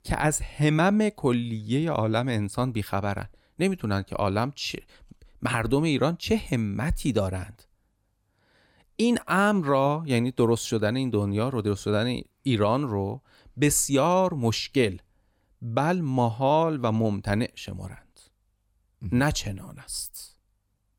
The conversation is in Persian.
که از همم کلیه عالم انسان بیخبرن. نمیتونن که عالم چیه مردم ایران چه همتی دارند این امر را یعنی درست شدن این دنیا رو درست شدن ایران رو بسیار مشکل بل محال و ممتنع شمارند ام. نه چنان است